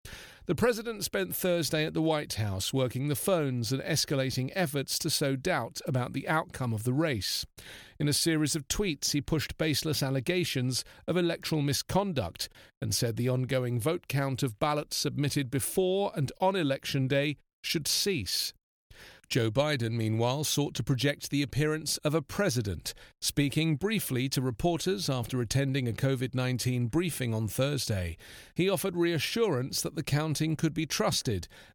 The president spent Thursday at the White House working the phones and escalating efforts to sow doubt about the outcome of the race. In a series of tweets, he pushed baseless allegations of electoral misconduct and said the ongoing vote count of ballots submitted before and on Election Day should cease. Joe Biden meanwhile sought to project the appearance of a president speaking briefly to reporters after attending a COVID 19 briefing on Thursday. He offered reassurance that the counting could be trusted